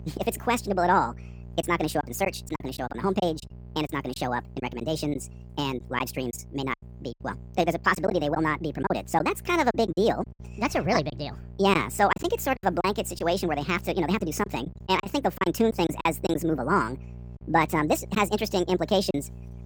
if it's questionable at all, it's not going to show up in search. It's not going to show up on the homepage and it's not going to show up in recommendations. And live streams may not be, well, they, there's a possibility they will not be promoted. So that's kind of a big deal. That's a really uh, big deal. Yeah. So I think it's sort of a blanket situation where they have to, you know, they have to do something. And I think they'll fine tune things as things move along. But um, this has interesting implications,